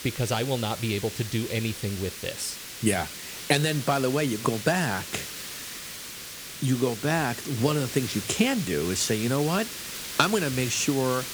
because I will not be able to do anything with this. Yeah, and then by the way, you go back. You go back. One of the things you can do is say, you know what, I'm going to make sure